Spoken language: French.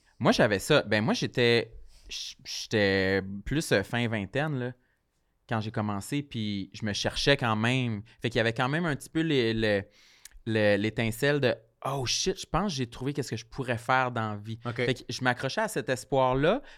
Moi, j'avais ça. Ben, moi, j'étais. J'étais plus fin vingtaine, là, quand j'ai commencé. Puis, je me cherchais quand même. Fait qu'il y avait quand même un petit peu les. les le, l'étincelle de Oh shit, je pense que j'ai trouvé qu'est-ce que je pourrais faire dans la vie. Okay. Fait que je m'accrochais à cet espoir-là,